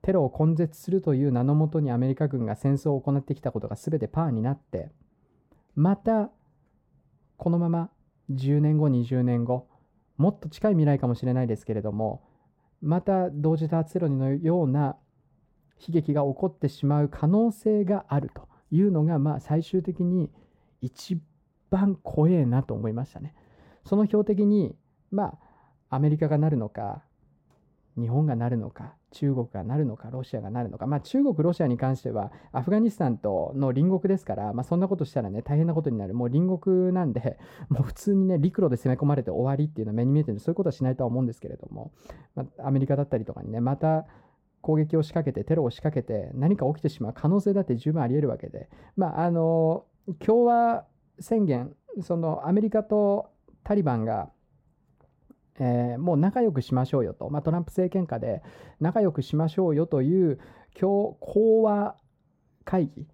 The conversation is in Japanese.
テロを根絶するという名のもとにアメリカ軍が戦争を行ってきたことが全てパーになってまた、このまま、10年後、20年後、もっと近い未来かもしれないですけれども、また同時多発テロニーのような悲劇が起こってしまう可能性があるというのが、まあ、最終的に一番怖えなと思いましたね。その標的に、まあ、アメリカがなるのか、日本がなるのか、中国がなるのか、ロシアがなるのか。まあ中国、ロシアに関しては、アフガニスタンとの隣国ですから、まあそんなことしたらね、大変なことになる。もう隣国なんで、もう普通にね、陸路で攻め込まれて終わりっていうのは目に見えてるんで、そういうことはしないとは思うんですけれども、まあアメリカだったりとかにね、また攻撃を仕掛けて、テロを仕掛けて、何か起きてしまう可能性だって十分あり得るわけで。まああの、共和宣言、そのアメリカとタリバンが、えー、もう仲良くしましょうよと、まあ、トランプ政権下で仲良くしましょうよという今日、講和会議